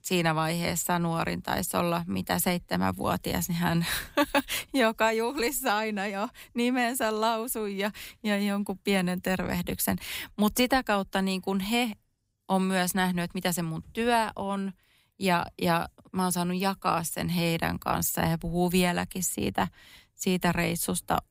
siinä vaiheessa nuorin taisi olla mitä seitsemänvuotias, niin hän joka juhlissa aina jo nimensä lausui ja, ja, jonkun pienen tervehdyksen. Mutta sitä kautta niin kun he on myös nähnyt, että mitä se mun työ on ja, ja mä oon saanut jakaa sen heidän kanssaan. ja he puhuu vieläkin siitä, siitä reissusta